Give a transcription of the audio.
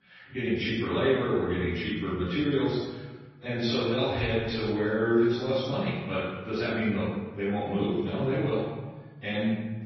getting cheaper labor we're getting cheaper materials and so they'll head to where it's less money but does that mean they won't move no they will and